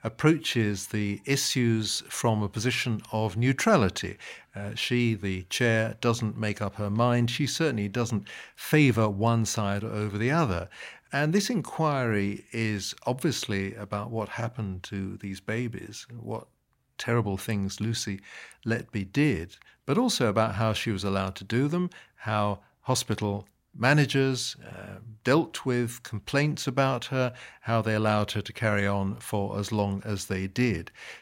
approaches the issues from a position of neutrality. Uh, she, the chair, doesn't make up her mind. She certainly doesn't favor one side over the other. And this inquiry is obviously about what happened to these babies, what terrible things Lucy Letby did, but also about how she was allowed to do them, how hospital managers uh, dealt with complaints about her how they allowed her to carry on for as long as they did